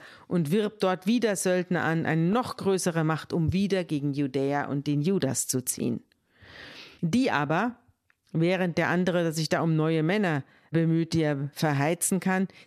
und wirbt dort wieder Söldner an, eine noch größere Macht, um wieder gegen Judäa und den Judas zu ziehen. Die aber, während der andere sich da um neue Männer bemüht, die er verheizen kann,